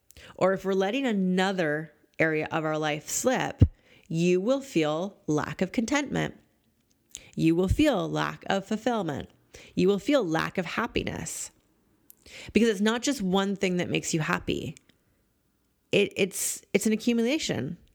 or if we're letting another area of our life slip, you will feel lack of contentment. You will feel lack of fulfillment. You will feel lack of happiness because it's not just one thing that makes you happy. It, it's it's an accumulation